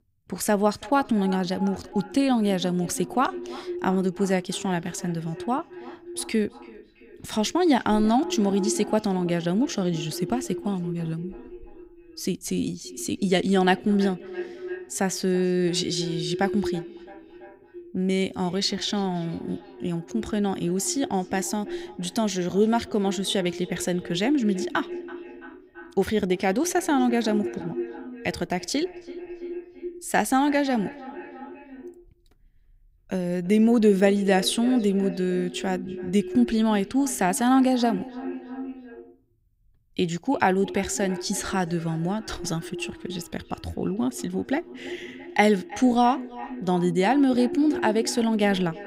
pour savoir toi, ton langage d'amour ou tes langages d'amour, c'est quoi Avant de poser la question à la personne devant toi. Parce que, franchement, il y a un an, tu m'aurais dit, c'est quoi ton langage d'amour J'aurais dit, je ne sais pas, c'est quoi un langage d'amour C'est, Il c'est, c'est, y, y en a combien Ça se... J'ai, j'ai, j'ai pas compris. Mais en recherchant et en comprenant et aussi en passant du temps, je remarque comment je suis avec les personnes que j'aime, je me dis, ah Offrir des cadeaux, ça c'est un langage d'amour pour moi. Être tactile, ça c'est un langage d'amour. Euh, des mots de validation, des mots de, tu vois, des compliments et tout, ça c'est un langage d'amour. Et du coup, à l'autre personne qui sera devant moi, dans un futur que j'espère pas trop loin, s'il vous plaît, elle pourra, dans l'idéal, me répondre avec ce langage-là.